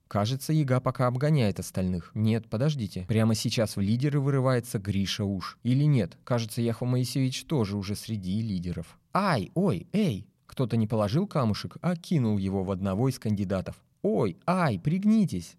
Кажется, Ега пока обгоняет остальных. Нет, подождите. Прямо сейчас в лидеры вырывается Гриша Уш. Или нет? Кажется, Яхва Моисевич тоже уже среди лидеров. Ай, ой, эй. Кто-то не положил камушек, а кинул его в одного из кандидатов. Ой, ай, пригнитесь.